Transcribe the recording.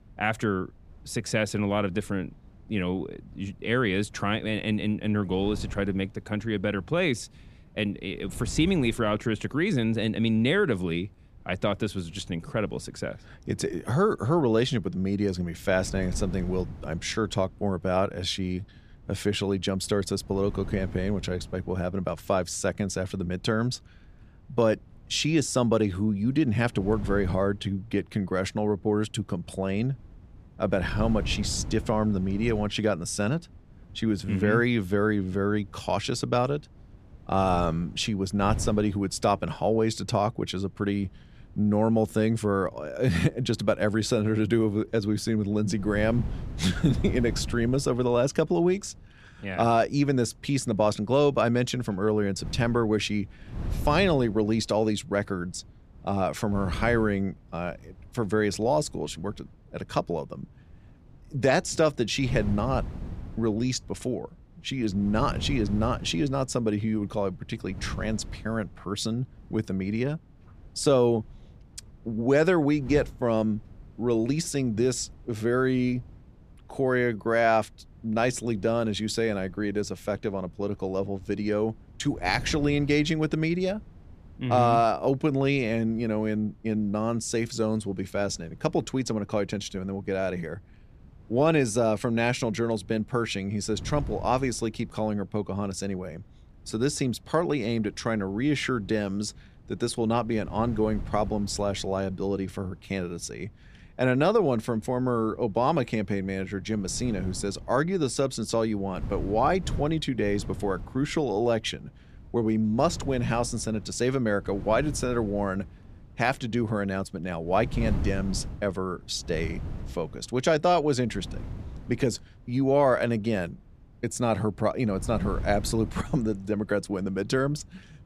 after success in a lot of different you know areas trying and, and and her goal is to try to make the country a better place, and for seemingly for altruistic reasons and I mean narratively I thought this was just an incredible success. It's her her relationship with the media is going to be fascinating. It's something we'll I'm sure talk more about as she. Officially jumpstarts this political campaign, which I expect will happen about five seconds after the midterms. But she is somebody who you didn't have to work very hard to get congressional reporters to complain about how much she stiff armed the media once she got in the Senate. She was mm-hmm. very, very, very cautious about it. Um, she was not somebody who would stop in hallways to talk, which is a pretty normal thing for just about every senator to do as we've seen with Lindsey Graham in extremists over the last couple of weeks yeah uh, even this piece in the Boston Globe I mentioned from earlier in September where she finally released all these records uh, from her hiring uh, for various law schools she worked at, at a couple of them that stuff that she had not released before she is not she is not she is not somebody who you would call a particularly transparent person with the media so, whether we get from releasing this very choreographed nicely done as you say and I agree it is effective on a political level video to actually engaging with the media mm-hmm. uh, openly and you know in in non safe zones will be fascinating a couple of tweets i want to call your attention to and then we'll get out of here one is uh, from national journal's Ben Pershing he says trump will obviously keep calling her pocahontas anyway so this seems partly aimed at trying to reassure Dems that this will not be an ongoing problem slash liability for her candidacy, and another one from former Obama campaign manager Jim Messina, who says, "Argue the substance all you want, but why 22 days before a crucial election where we must win House and Senate to save America? Why did Senator Warren have to do her announcement now? Why can't Dems ever stay focused?" Which I thought was interesting because you are, and again. It's not her pro, you know it's not her absolute problem that the Democrats win the midterms,